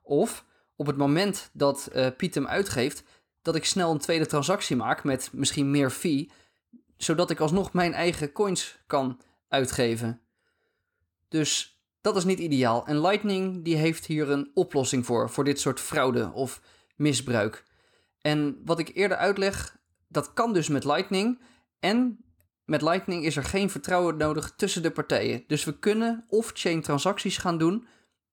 Of op het moment dat uh, Piet hem uitgeeft, dat ik snel een tweede transactie maak met misschien meer fee, zodat ik alsnog mijn eigen coins kan uitgeven. Dus dat is niet ideaal. En Lightning die heeft hier een oplossing voor, voor dit soort fraude of misbruik. En wat ik eerder uitleg, dat kan dus met Lightning. En met Lightning is er geen vertrouwen nodig tussen de partijen. Dus we kunnen off-chain transacties gaan doen,